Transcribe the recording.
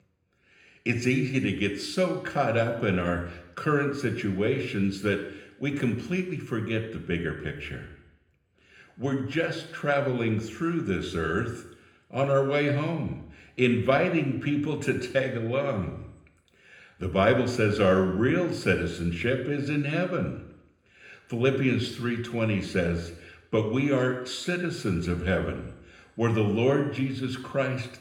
It's easy to get so caught up in our current situations that we completely forget the bigger picture we're just travelling through this earth on our way home inviting people to tag along the bible says our real citizenship is in heaven philippians 3:20 says but we are citizens of heaven where the lord jesus christ